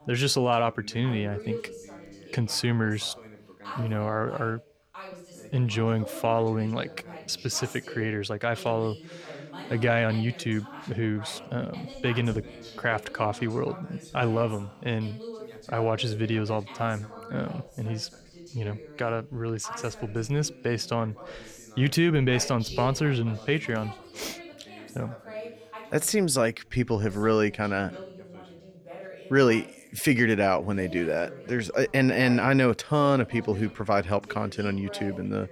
there's just a lot of opportunity i think consumers you know are are enjoying following like specific creators like i follow a guy on youtube who's um big into the craft coffee world i love him and i watch his videos all the time um, and he's, you know, got a really successful business based on YouTube and based on sponsors and Patreon. So that seems like people have really kind of really figured it out when they do that. There's, and, and I know a ton of people who provide help content on YouTube and the,